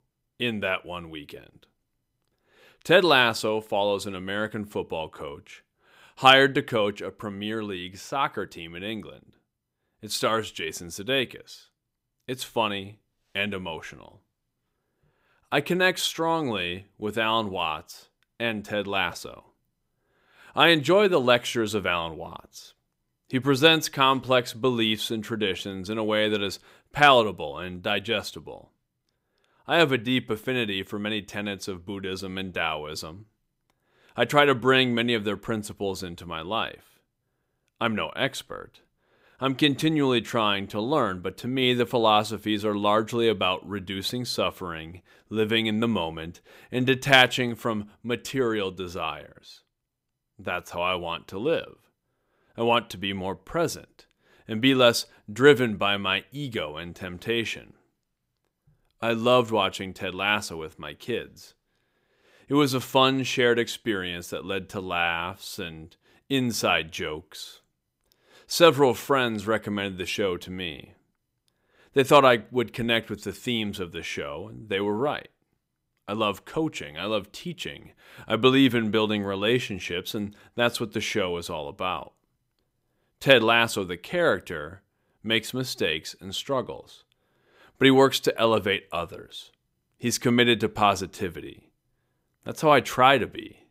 in that one weekend ted lasso follows an american football coach hired to coach a premier league soccer team in england it stars jason sudeikis it's funny and emotional I connect strongly with Alan Watts and Ted Lasso. I enjoy the lectures of Alan Watts. He presents complex beliefs and traditions in a way that is palatable and digestible. I have a deep affinity for many tenets of Buddhism and Taoism. I try to bring many of their principles into my life. I'm no expert. I'm continually trying to learn, but to me, the philosophies are largely about reducing suffering, living in the moment, and detaching from material desires. That's how I want to live. I want to be more present and be less driven by my ego and temptation. I loved watching Ted Lasso with my kids. It was a fun, shared experience that led to laughs and inside jokes. Several friends recommended the show to me. They thought I would connect with the themes of the show, and they were right. I love coaching. I love teaching. I believe in building relationships, and that's what the show is all about. Ted Lasso, the character, makes mistakes and struggles, but he works to elevate others. He's committed to positivity. That's how I try to be.